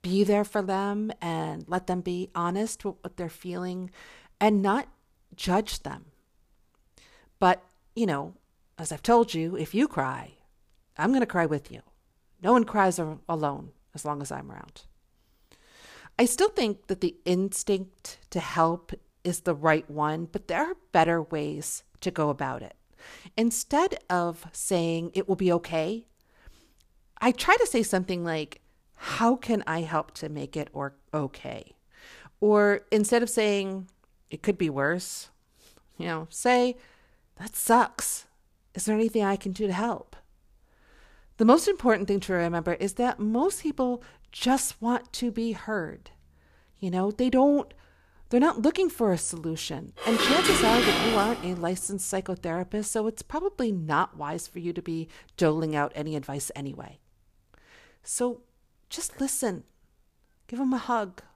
be there for them and let them be honest with what they're feeling and not Judge them, but you know, as I've told you, if you cry, I'm going to cry with you. No one cries alone as long as I'm around. I still think that the instinct to help is the right one, but there are better ways to go about it instead of saying it will be okay, I try to say something like, "How can I help to make it or okay or instead of saying it could be worse. You know, say, that sucks. Is there anything I can do to help? The most important thing to remember is that most people just want to be heard. You know, they don't, they're not looking for a solution. And chances are that you aren't a licensed psychotherapist, so it's probably not wise for you to be doling out any advice anyway. So just listen, give them a hug,